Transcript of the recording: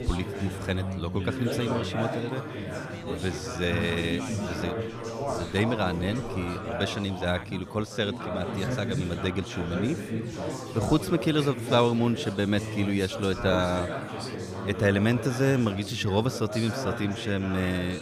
פוליטית מובחנת לא כל כך נמצאים ברשימות האלה, וזה, וזה די מרענן, כי הרבה שנים זה היה כאילו, כל סרט כמעט יצא גם עם הדגל שהוא מניף, וחוץ מקילר זאת פלאור מון, שבאמת כאילו יש לו את ה... את האלמנט הזה, מרגיש לי שרוב הסרטים הם סרטים שהם